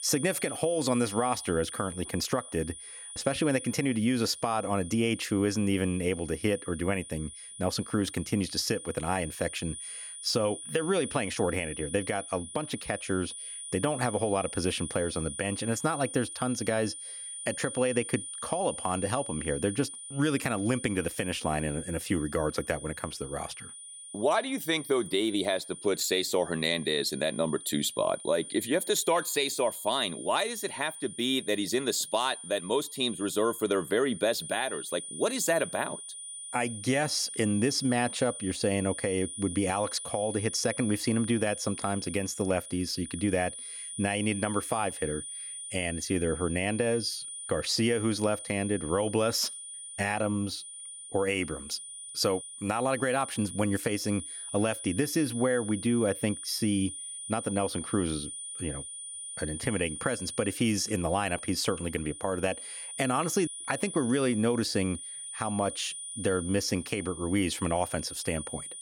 significant holes on this roster as currently constructed, especially when they continue to use a spot on a DH who isn't even able to hit or do anything. Nelson Cruz continues to sit with an eye infection. So they're really playing shorthanded here. They've got a bunch of catchers. They don't have a whole lot of position players on the bench. And it's not like there's tons of guys at AAA, they could call upon to help him here. They're just really kind of limping to the finish line in a, in a few regards like that when it comes to the roster. Why do you think though Davey has to put Cesar Hernandez in that number two spot? Like if you have to start Cesar fine, why does it have to be that he's in the spot that most teams reserve for their very best batters? Like what is that about? I guess in this matchup, you're saying, okay, it would be Alex call to hit second. We've seen him do that sometimes against the lefties. So you could do that. Now you need a number five hitter. And it's either Hernandez, Garcia, who's left-handed, Robles, Adams, or Abrams. So not a lot of great options when you're facing a lefty. This is where we do, I think, see not that Nelson Cruz is, you know, an intimidating presence, but if he's in the lineup, he's certainly going to be a part of that. And honestly, I think we're really noticing how much they're missing Cabrera Ruiz from an offensive standpoint.